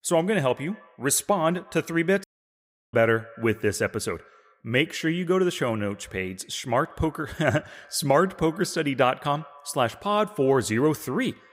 so i'm going to help you respond to three bets better with this episode make sure you go to the show notes page smart smartpokerstudy.com slash pod403